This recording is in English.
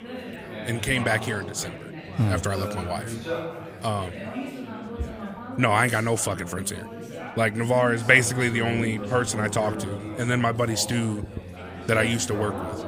And came back here in December mm. after I left my wife. Um, no, I ain't got no fucking friends here. Like, Navarre is basically the only person I talk to. And then my buddy Stu that I used to work with.